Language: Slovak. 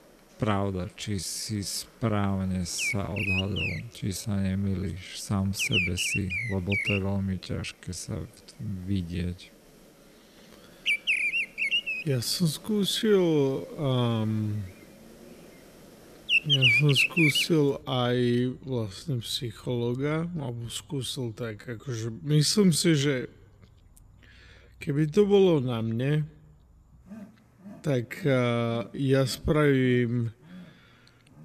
pravda, či si správne sa odhadol, či sa nemýliš sám sebe si, lebo to je veľmi ťažké sa vidieť. Ja som skúsil... Um, ja som skúsil aj vlastne psychologa, alebo skúsil tak, akože myslím si, že keby to bolo na mne, tak ja spravím